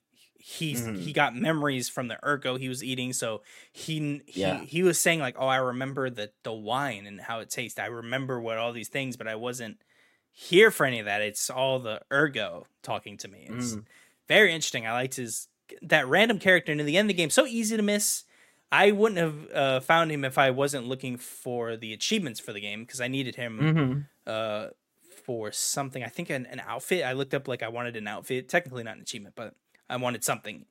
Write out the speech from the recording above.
He's, mm. he got memories from the ergo he was eating so he he, yeah. he was saying like oh i remember the, the wine and how it tastes i remember what all these things but i wasn't here for any of that it's all the ergo talking to me it's mm. very interesting i liked his that random character in the end of the game so easy to miss i wouldn't have uh found him if i wasn't looking for the achievements for the game because i needed him mm-hmm. uh for something i think an, an outfit i looked up like i wanted an outfit technically not an achievement but I wanted something,